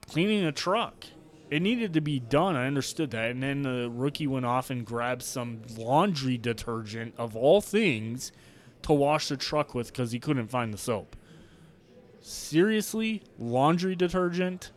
cleaning a truck. It needed to be done. I understood that, and then the rookie went off and grabbed some laundry detergent of all things to wash the truck with because he couldn't find the soap. Seriously, laundry detergent.